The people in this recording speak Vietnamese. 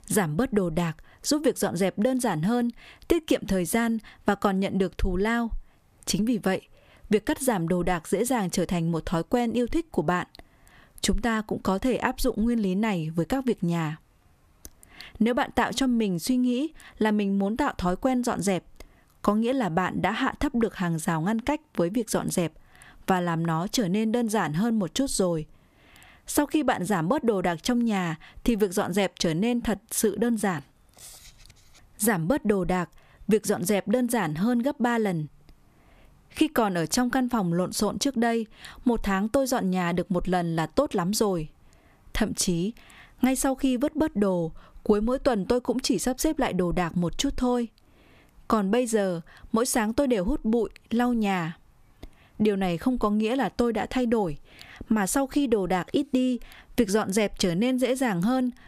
Giảm bớt đồ đạc giúp việc dọn dẹp đơn giản hơn, tiết kiệm thời gian và còn nhận được thù lao. Chính vì vậy, việc cắt giảm đồ đạc dễ dàng trở thành một thói quen yêu thích của bạn. Chúng ta cũng có thể áp dụng nguyên lý này với các việc nhà. Nếu bạn tạo cho mình suy nghĩ là mình muốn tạo thói quen dọn dẹp, có nghĩa là bạn đã hạ thấp được hàng rào ngăn cách với việc dọn dẹp và làm nó trở nên đơn giản hơn một chút rồi. Sau khi bạn giảm bớt đồ đạc trong nhà thì việc dọn dẹp trở nên thật sự đơn giản. Giảm bớt đồ đạc, việc dọn dẹp đơn giản hơn gấp 3 lần. Khi còn ở trong căn phòng lộn xộn trước đây, một tháng tôi dọn nhà được một lần là tốt lắm rồi. Thậm chí, ngay sau khi vứt bớt đồ, cuối mỗi tuần tôi cũng chỉ sắp xếp lại đồ đạc một chút thôi. Còn bây giờ, mỗi sáng tôi đều hút bụi, lau nhà. Điều này không có nghĩa là tôi đã thay đổi mà sau khi đồ đạc ít đi, việc dọn dẹp trở nên dễ dàng hơn